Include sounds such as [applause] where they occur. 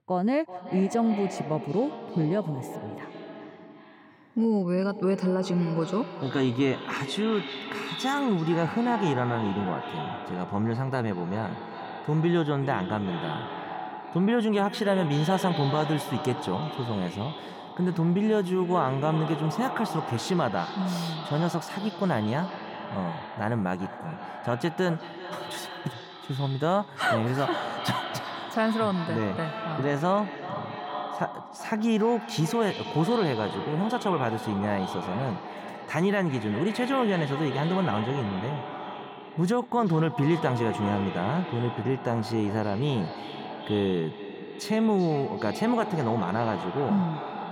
의정부지법으로 돌려보냈습니다. 뭐 왜, 왜 달라진 음, 거죠? 그러니까 이게 아주 가장 우리가 흔하게 일어나는 일인 것 같아요. 제가 법률 상담해보면 돈 빌려줬는데 안 갚는다. 돈 빌려준 게 확실하면 민사상 돈 받을 수 있겠죠. 소송에서. 근데 돈 빌려주고 안 갚는 게좀 생각할수록 괘씸하다. 음. 저 녀석 사기꾼 아니야? 어 나는 막이군자 어쨌든 어, 죄송합니다. 죄송합니다. 네. 그래서 [laughs] 자연스러운데. 네. 네. 네. 그래서 어, 사, 사기로 기소에 고소를 해가지고 형사처벌 받을 수 있냐에 있어서는 단일한 기준. 우리 최종 의견에서도 이게 한두 번 나온 적이 있는데요. 무조건 돈을 빌릴 당시가 중요합니다. 돈을 빌릴 당시에 이 사람이 그 채무, 그러니까 채무 같은 게 너무 많아가지고